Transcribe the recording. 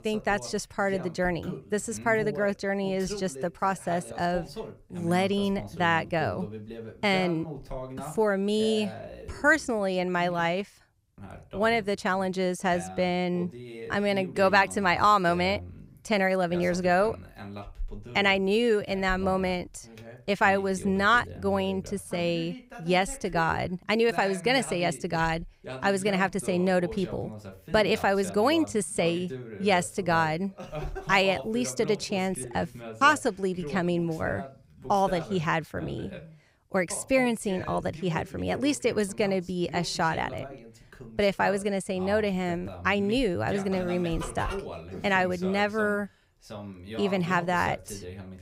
think that's just part of the journey. This is part of the growth journey, is just the process of letting that go. And for me personally in my life, one of the challenges has been I'm gonna go back to my awe moment ten or eleven years ago. And I knew in that moment if I was not going to say yes to God, I knew if I was gonna say yes to God, I was gonna have to say no to people but if i was going to say yes to god i at least had a chance of possibly becoming more all that he had for me mm-hmm. or experiencing all that he had for me at least it was going to be a shot at it but if i was going to say no to him i knew i was going to remain stuck mm-hmm. and i would never even have that